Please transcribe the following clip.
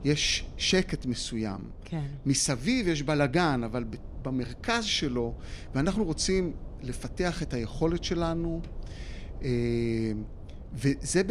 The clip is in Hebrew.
יש שקט מסוים. כן. מסביב יש בלאגן, אבל במרכז שלו, ואנחנו רוצים לפתח את היכולת שלנו, וזה